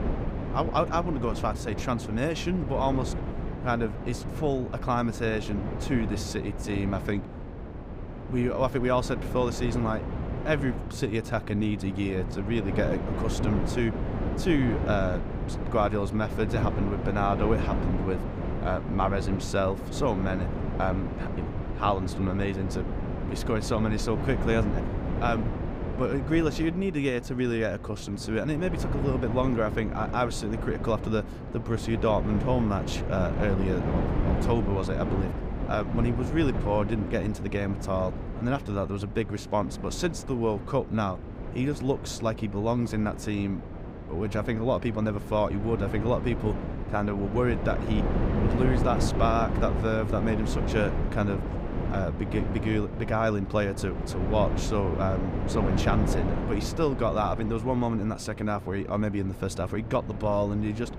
I, I wouldn't go as far to say transformation, but almost kind of his full acclimatization to this City team. I think. We, I think we all said before the season, like every city attacker needs a year to really get accustomed to to uh, Guardiola's methods. It happened with Bernardo, it happened with uh, Mares himself, so many. Um, you know, Haaland's done amazing to be scoring so many so quickly, hasn't it? Um, but agreeless, really, so you'd need a year to really get accustomed to it, and it maybe took a little bit longer. I think, I, I was certainly critical after the the Borussia Dortmund home match uh, earlier, well, October was it, I believe. Um, when he was really poor, didn't get into the game at all, and then after that, there was a big response. But since the World Cup, now he just looks like he belongs in that team, which I think a lot of people never thought he would. I think a lot of people kind of were worried that he would lose that spark, that verve that made him such a kind of big, big island player to, to watch, so um, so enchanting. But he still got that. I think mean, there was one moment in that second half where, he, or maybe in the first half, where he got the ball and he just,